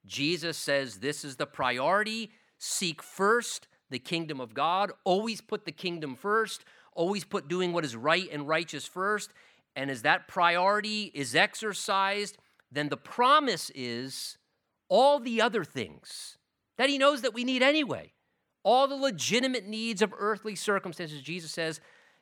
Jesus says, This is the priority seek first the kingdom of God. Always put the kingdom first. Always put doing what is right and righteous first. And as that priority is exercised, then the promise is all the other things that he knows that we need anyway, all the legitimate needs of earthly circumstances. Jesus says,